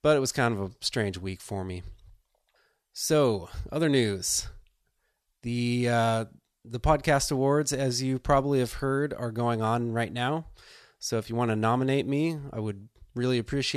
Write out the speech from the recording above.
but it was kind of a strange week for me so, other news. The uh the podcast awards, as you probably have heard, are going on right now. So if you want to nominate me, I would really